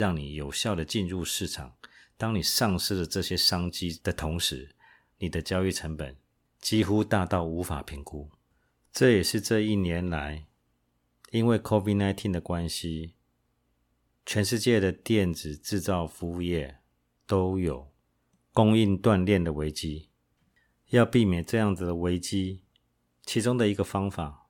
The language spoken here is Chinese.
你有效的进入市场。当你丧失了这些商机的同时，你的交易成本几乎大到无法评估。这也是这一年来因为 COVID-19 的关系，全世界的电子制造服务业都有供应断链的危机。要避免这样子的危机，其中的一个方法